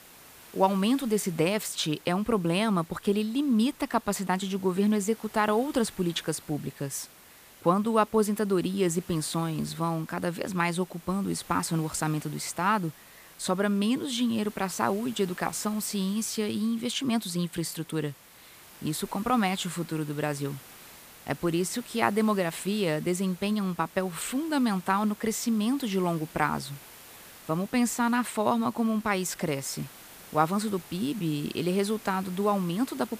O aumento desse déficit é um problema porque ele limita a capacidade de governo executar outras políticas públicas. Quando aposentadorias e pensões vão cada vez mais ocupando espaço no orçamento do Estado. Sobra menos dinheiro para a saúde, educação, ciência e investimentos em infraestrutura. Isso compromete o futuro do Brasil. É por isso que a demografia desempenha um papel fundamental no crescimento de longo prazo. Vamos pensar na forma como um país cresce. O avanço do PIB ele é resultado do aumento da